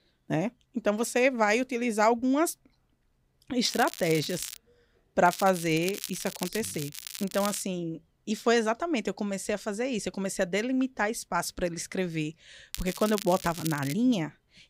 né? Então você vai utilizar algumas estratégias para fazer isso acontecer. Sim. Então assim, e foi exatamente, eu comecei a fazer isso. Eu comecei a delimitar espaço para ele escrever. Porque quando eu botava na linha